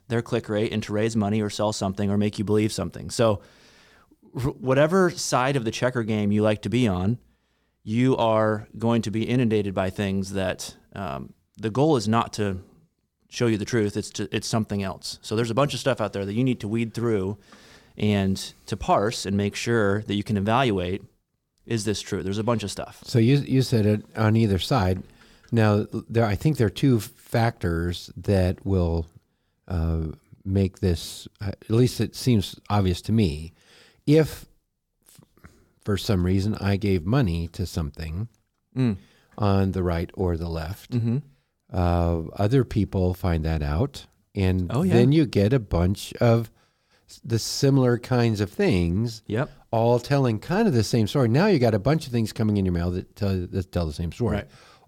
their click rate and to raise money or sell something or make you believe something? So, whatever side of the checker game you like to be on, you are going to be inundated by things that um, the goal is not to show you the truth. It's to, it's something else. So there's a bunch of stuff out there that you need to weed through and to parse and make sure that you can evaluate: is this true? There's a bunch of stuff. So you, you said it on either side. Now, there, I think there are two factors that will uh, make this. Uh, at least it seems obvious to me. If f- for some reason I gave money to something mm. on the right or the left, mm-hmm. uh, other people find that out, and oh, yeah. then you get a bunch of the similar kinds of things. Yep. all telling kind of the same story. Now you got a bunch of things coming in your mail that tell, that tell the same story. Right.